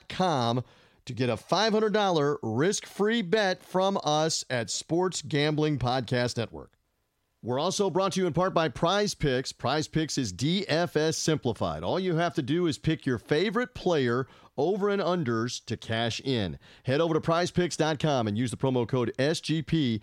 to get a $500 risk-free bet from us at sports gambling podcast network we're also brought to you in part by prize picks is dfs simplified all you have to do is pick your favorite player over and unders to cash in head over to prizepicks.com and use the promo code sgp